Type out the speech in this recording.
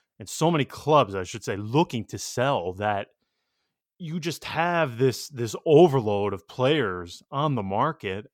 and so many clubs, I should say, looking to sell that you just have this this overload of players on the market